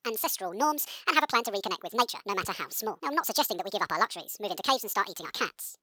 ancestral norms and have a plan to reconnect with nature, no matter how small. Now, I'm not suggesting that we give up our luxuries, move into caves and start eating our cats.